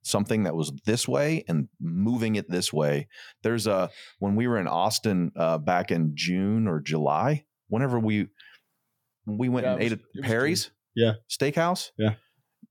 something that was this way and moving it this way. There's a when we were in Austin uh, back in June or July, whenever we. And we went yeah, and it was, ate at perry's it yeah steakhouse yeah